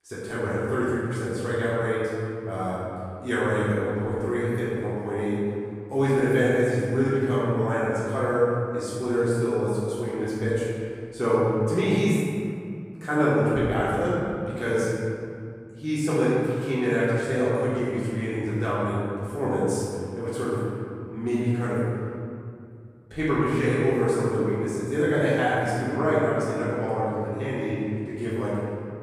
September, had a 33% strikeout rate, uh, ERA of like 1.3, a FIP of 1.8. Always been a fan of his. He's really become reliant on his cutter. His splitter is still a, a swing and miss pitch. So to me, he's kind of a linchpin guy for them because. He's someone that if he came in after sale could give you three innings of dominant performance that would sort of maybe kind of paper mache over some of their weaknesses. The other guy they have is Stephen Wright, and obviously a knuckleballer comes in handy to give like